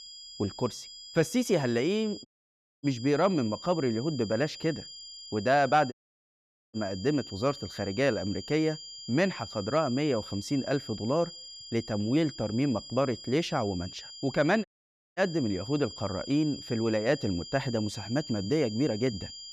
والكرسي فالسيسي هنلاقيه مش بيرمم مقابر اليهود ببلاش كده وده بعد ما قدمت وزاره الخارجيه الامريكيه منحه قدرها 150 الف دولار لتمويل ترميم مقبرة ليشع ومنشا وكمان قدم اليهود القرائين في الولايات المتحدة مساهمات مادية كبيرة جدا